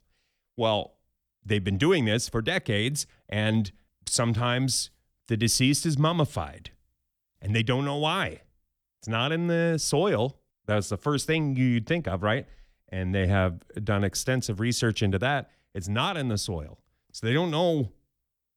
Well, They've been doing this for decades, and sometimes the deceased is mummified, and they don't know why. It's not in the soil. That's the first thing you'd think of, right? And they have done extensive research into that. It's not in the soil. So they don't know